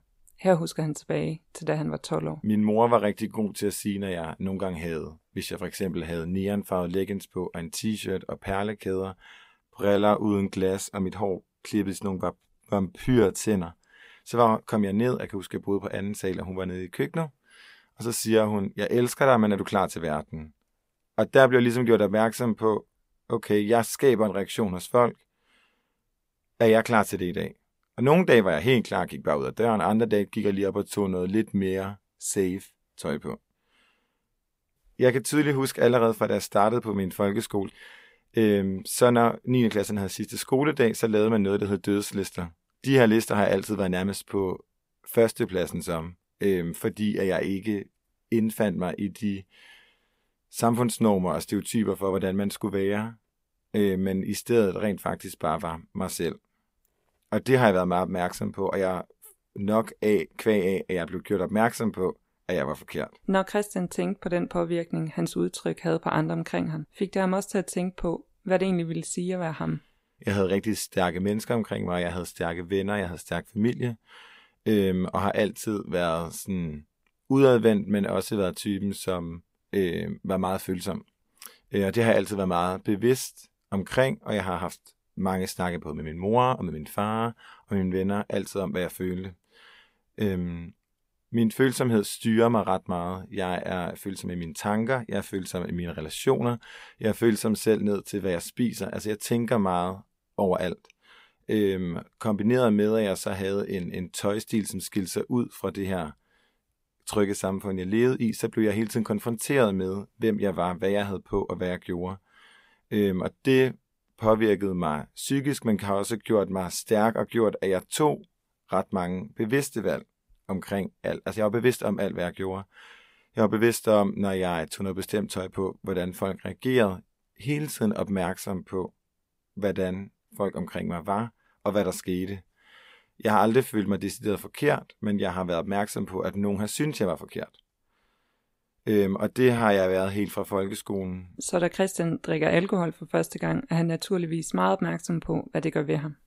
Her husker han tilbage til, da han var 12 år. Min mor var rigtig god til at sige, når jeg nogle gange havde. Hvis jeg for eksempel havde neonfarvet leggings på og en t-shirt og perlekæder, briller uden glas og mit hår klippet sådan nogle vampyrtænder. Så var, kom jeg ned, jeg kan huske, at jeg på anden sal, og hun var nede i køkkenet. Og så siger hun, jeg elsker dig, men er du klar til verden? Og der bliver ligesom gjort opmærksom på, okay, jeg skaber en reaktion hos folk. Er jeg klar til det i dag? Og nogle dage var jeg helt klar og gik bare ud af døren, og andre dage gik jeg lige op og tog noget lidt mere safe tøj på. Jeg kan tydeligt huske allerede fra, da jeg startede på min folkeskole, så når 9. klassen havde sidste skoledag, så lavede man noget, der hed dødslister. De her lister har jeg altid været nærmest på førstepladsen som, fordi at jeg ikke indfandt mig i de samfundsnormer og stereotyper for, hvordan man skulle være, øh, men i stedet rent faktisk bare var mig selv. Og det har jeg været meget opmærksom på, og jeg er nok af, kvæg af, at jeg er blevet gjort opmærksom på, at jeg var forkert. Når Christian tænkte på den påvirkning, hans udtryk havde på andre omkring ham, fik det ham også til at tænke på, hvad det egentlig ville sige at være ham. Jeg havde rigtig stærke mennesker omkring mig, jeg havde stærke venner, jeg havde stærk familie, øh, og har altid været sådan udadvendt, men også været typen, som var meget følsom. Og det har jeg altid været meget bevidst omkring, og jeg har haft mange snakke på med min mor og med min far og mine venner, altid om hvad jeg følte. Øhm, min følsomhed styrer mig ret meget. Jeg er følsom i mine tanker, jeg er følsom i mine relationer, jeg er følsom selv ned til hvad jeg spiser, altså jeg tænker meget overalt. Øhm, kombineret med, at jeg så havde en, en tøjstil, som skilte sig ud fra det her trykke samfund jeg levede i, så blev jeg hele tiden konfronteret med hvem jeg var, hvad jeg havde på, og hvad jeg gjorde. Øhm, og det påvirkede mig psykisk, men har også gjort mig stærk og gjort, at jeg tog ret mange bevidste valg omkring alt. Altså jeg var bevidst om alt, hvad jeg gjorde. Jeg var bevidst om, når jeg tog noget bestemt tøj på, hvordan folk reagerede, hele tiden opmærksom på, hvordan folk omkring mig var, og hvad der skete. Jeg har aldrig følt mig decideret forkert, men jeg har været opmærksom på, at nogen har syntes, at jeg var forkert. Øhm, og det har jeg været helt fra folkeskolen. Så da Christian drikker alkohol for første gang, er han naturligvis meget opmærksom på, hvad det gør ved ham.